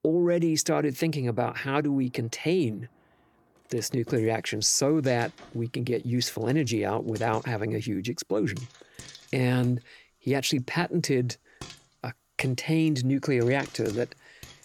already started thinking about how do we contain this nuclear reaction so that we can get useful energy out without having a huge explosion. And he actually patented. Contained nuclear reactor that,